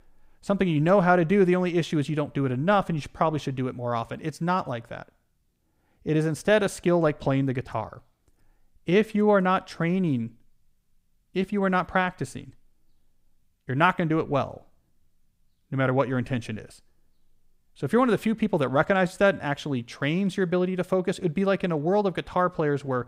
Something you know how to do, the only issue is you don't do it enough and you should probably should do it more often. It's not like that. It is instead a skill like playing the guitar. If you are not training, if you are not practicing, you're not going to do it well, no matter what your intention is. So if you're one of the few people that recognizes that and actually trains your ability to focus, it would be like in a world of guitar players where